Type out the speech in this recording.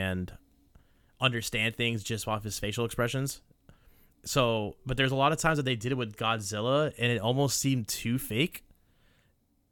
understand things just off his facial expressions. So, but there's a lot of times that they did it with Godzilla and it almost seemed too fake.